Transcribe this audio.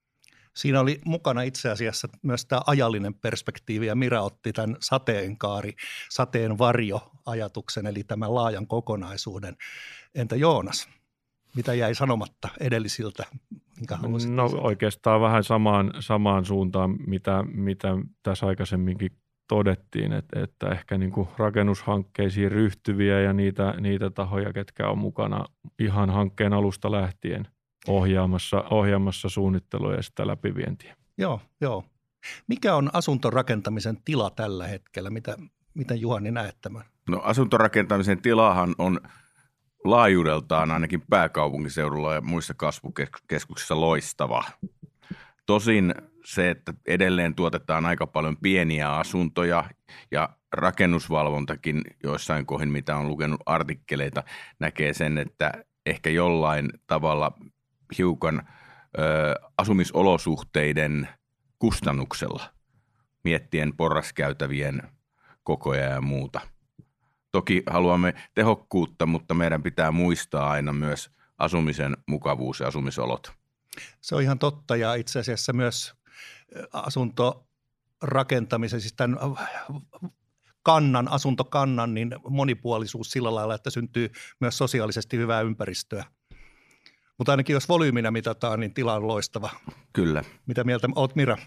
Siinä oli mukana itse asiassa myös tämä ajallinen perspektiivi ja Mira otti tämän sateenkaari, sateen varjo ajatuksen eli tämän laajan kokonaisuuden. Entä Joonas, mitä jäi sanomatta edellisiltä, Minkä No siitä? oikeastaan vähän samaan samaan suuntaan, mitä, mitä tässä aikaisemminkin todettiin, että, että ehkä niin kuin rakennushankkeisiin ryhtyviä ja niitä, niitä tahoja, ketkä on mukana ihan hankkeen alusta lähtien ohjaamassa, ohjaamassa suunnittelua ja sitä läpivientiä. Joo, joo. Mikä on asuntorakentamisen tila tällä hetkellä, mitä miten Juhani näet tämän? No asuntorakentamisen tilahan on... Laajuudeltaan ainakin pääkaupunkiseudulla ja muissa kasvukeskuksissa loistava. Tosin se, että edelleen tuotetaan aika paljon pieniä asuntoja ja rakennusvalvontakin joissain kohin, mitä on lukenut artikkeleita, näkee sen, että ehkä jollain tavalla hiukan ö, asumisolosuhteiden kustannuksella miettien porraskäytävien kokoja ja muuta. Toki haluamme tehokkuutta, mutta meidän pitää muistaa aina myös asumisen mukavuus ja asumisolot. Se on ihan totta ja itse asiassa myös asunto rakentamisen, siis tämän kannan, asuntokannan, niin monipuolisuus sillä lailla, että syntyy myös sosiaalisesti hyvää ympäristöä. Mutta ainakin jos volyyminä mitataan, niin tila on loistava. Kyllä. Mitä mieltä olet, Mira?